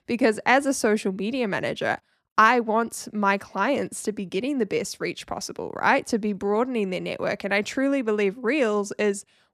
because as a social media manager, I want my clients to be getting the best reach possible, right? To be broadening their network. And I truly believe Reels is